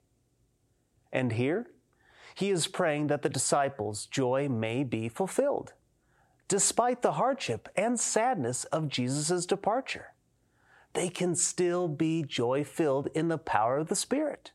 And here, he is praying that the disciples' joy may be fulfilled. Despite the hardship and sadness of Jesus' departure, they can still be joy filled in the power of the Spirit